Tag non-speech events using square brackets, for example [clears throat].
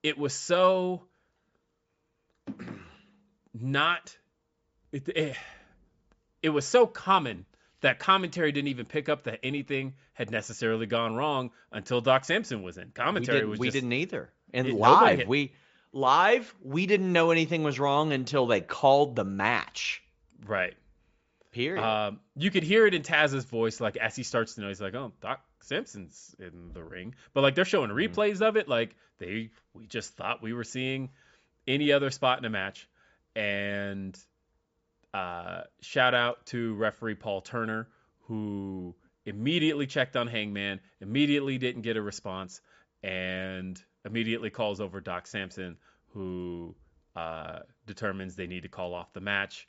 it was so [clears throat] not it, it, it was so common that commentary didn't even pick up that anything had necessarily gone wrong until doc Sampson was in commentary we, did, was we just, didn't either and it, live we live we didn't know anything was wrong until they called the match right. Period. Um, you could hear it in Taz's voice, like as he starts to know, he's like, Oh, Doc Sampson's in the ring. But like they're showing replays mm-hmm. of it, like they we just thought we were seeing any other spot in a match. And uh shout out to referee Paul Turner, who immediately checked on Hangman, immediately didn't get a response, and immediately calls over Doc Sampson, who uh determines they need to call off the match.